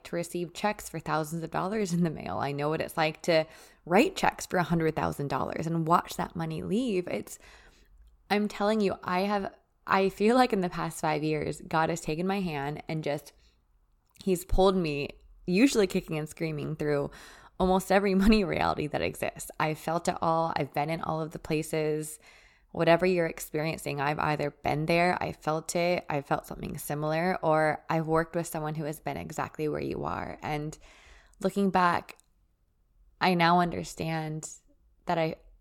to receive checks for thousands of dollars in the mail i know what it's like to write checks for a hundred thousand dollars and watch that money leave it's I'm telling you, I have. I feel like in the past five years, God has taken my hand and just—he's pulled me, usually kicking and screaming, through almost every money reality that exists. I've felt it all. I've been in all of the places. Whatever you're experiencing, I've either been there, I felt it, I felt something similar, or I've worked with someone who has been exactly where you are. And looking back, I now understand that